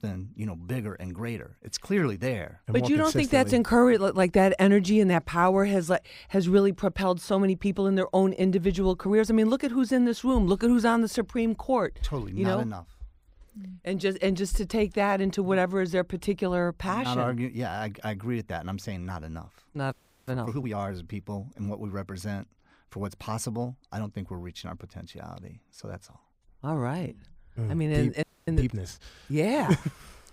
you know bigger and greater? It's clearly there. And but you don't think that's encouraging? Like that energy and that power has like has really propelled so many people in their own individual careers. I mean, look at who's in this room. Look at who's on the Supreme Court. Totally, you not know? enough. And just, and just to take that into whatever is their particular passion. Argue, yeah, I, I agree with that. And I'm saying not enough. Not enough. For who we are as people and what we represent, for what's possible, I don't think we're reaching our potentiality. So that's all. All right. Mm. I mean, Deep, and, and the deepness. Yeah.